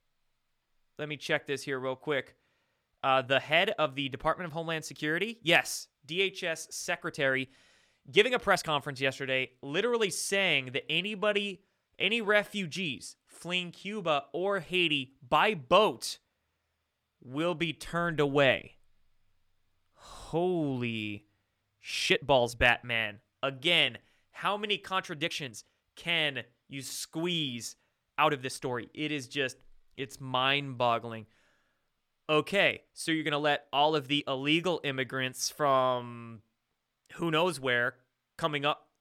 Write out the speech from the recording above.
let me check this here real quick uh, the head of the department of homeland security yes dhs secretary giving a press conference yesterday literally saying that anybody any refugees fleeing cuba or haiti by boat will be turned away holy shitballs batman again how many contradictions can you squeeze out of this story it is just it's mind boggling okay so you're going to let all of the illegal immigrants from who knows where coming up